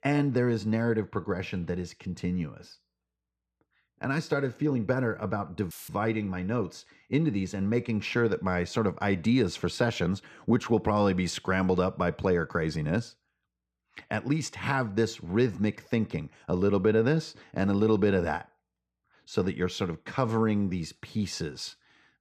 and there is narrative progression that is continuous. And I started feeling better about dividing my notes into these and making sure that my sort of ideas for sessions, which will probably be scrambled up by player craziness, at least have this rhythmic thinking a little bit of this and a little bit of that. So that you're sort of covering these pieces